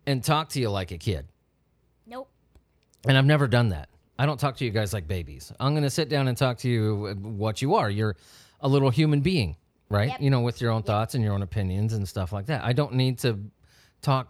and talk to you like a kid. Nope. And I've never done that. I don't talk to you guys like babies. I'm gonna sit down and talk to you what you are. You're a little human being. Right? Yep. You know, with your own yep. thoughts and your own opinions and stuff like that. I don't need to talk